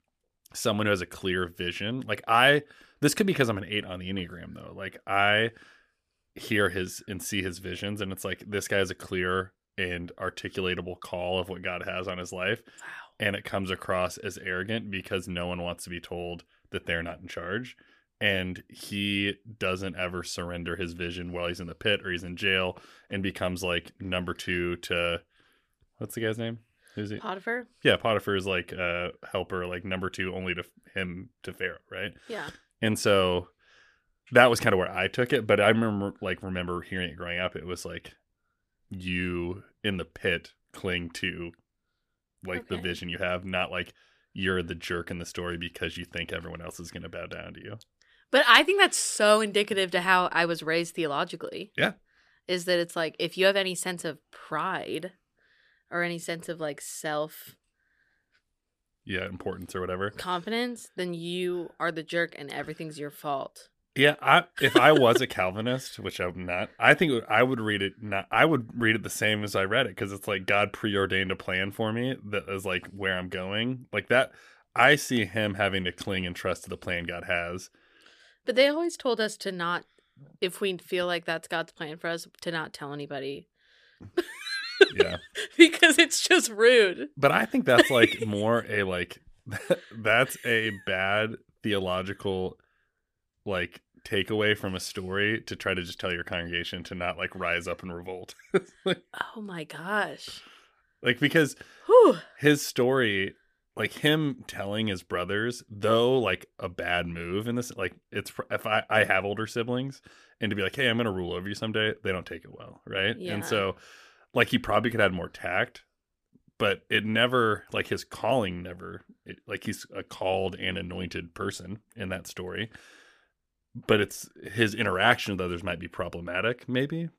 someone who has a clear vision. Like I this could be because I'm an 8 on the Enneagram though. Like I hear his and see his visions and it's like this guy has a clear and articulatable call of what god has on his life wow. and it comes across as arrogant because no one wants to be told that they're not in charge and he doesn't ever surrender his vision while he's in the pit or he's in jail and becomes like number two to what's the guy's name who's he potiphar yeah potiphar is like a helper like number two only to him to pharaoh right yeah and so that was kind of where i took it but i remember like remember hearing it growing up it was like you in the pit cling to like okay. the vision you have not like you're the jerk in the story because you think everyone else is going to bow down to you but i think that's so indicative to how i was raised theologically yeah is that it's like if you have any sense of pride or any sense of like self yeah importance or whatever confidence then you are the jerk and everything's your fault yeah, I, if I was a Calvinist, which I'm not, I think I would read it. Not I would read it the same as I read it because it's like God preordained a plan for me that is like where I'm going. Like that, I see him having to cling and trust to the plan God has. But they always told us to not, if we feel like that's God's plan for us, to not tell anybody. Yeah, because it's just rude. But I think that's like more a like that's a bad theological. Like, take away from a story to try to just tell your congregation to not like rise up and revolt. like, oh my gosh! Like, because Whew. his story, like him telling his brothers, though, like a bad move in this, like, it's if I, I have older siblings and to be like, hey, I'm gonna rule over you someday, they don't take it well, right? Yeah. And so, like, he probably could have more tact, but it never, like, his calling never, it, like, he's a called and anointed person in that story. But it's his interaction with others might be problematic, maybe.